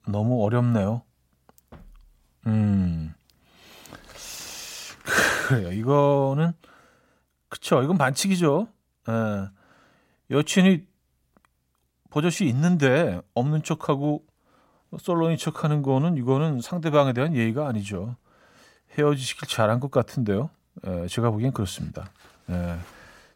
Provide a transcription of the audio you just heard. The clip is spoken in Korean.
너무 어렵네요. 음... 그래요. 이거는 그렇죠. 이건 반칙이죠. 예, 여친이 보조시 있는데 없는 척하고 솔로인 척하는 거는 이거는 상대방에 대한 예의가 아니죠. 헤어지시길 잘한 것 같은데요. 예, 제가 보기엔 그렇습니다.